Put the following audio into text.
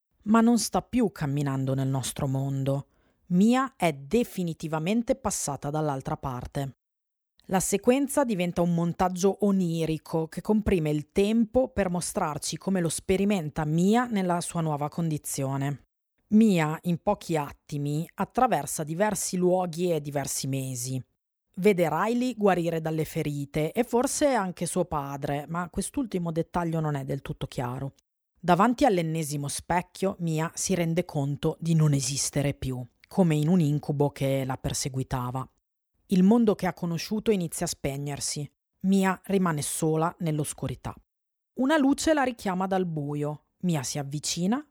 Ma non sta più camminando nel nostro mondo, Mia è definitivamente passata dall'altra parte. La sequenza diventa un montaggio onirico che comprime il tempo per mostrarci come lo sperimenta Mia nella sua nuova condizione. Mia in pochi attimi attraversa diversi luoghi e diversi mesi. Vede Riley guarire dalle ferite e forse anche suo padre, ma quest'ultimo dettaglio non è del tutto chiaro. Davanti all'ennesimo specchio Mia si rende conto di non esistere più, come in un incubo che la perseguitava. Il mondo che ha conosciuto inizia a spegnersi. Mia rimane sola nell'oscurità. Una luce la richiama dal buio. Mia si avvicina,